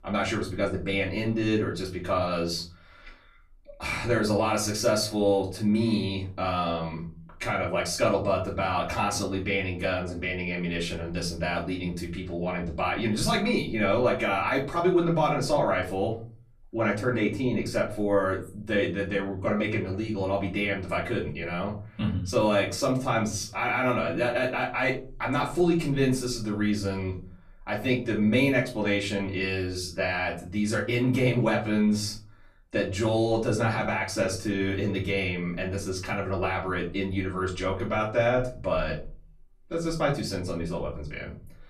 I'm not sure if it's because the ban ended or just because uh, there was a lot of successful, to me, um kind of like scuttlebutt about constantly banning guns and banning ammunition and this and that, leading to people wanting to buy. You know, just like me. You know, like uh, I probably wouldn't have bought an assault rifle when I turned 18, except for they that they were going to make him illegal, and I'll be damned if I couldn't. You know, mm-hmm. so like sometimes I, I don't know. I, I I I'm not fully convinced this is the reason. I think the main explanation is that these are in-game weapons that Joel does not have access to in the game, and this is kind of an elaborate in-universe joke about that. But that's just my two cents on these old weapons, man.